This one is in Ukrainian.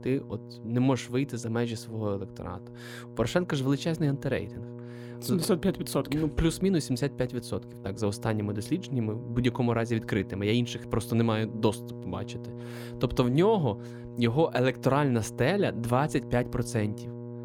Ти от не можеш вийти за межі свого електорату. Порошенко ж величезний антирейтинг. 75%. Ну, плюс-мінус 75%, так. За останніми дослідженнями, в будь-якому разі відкритими. Я інших просто не маю доступу бачити. Тобто, в нього його електоральна стеля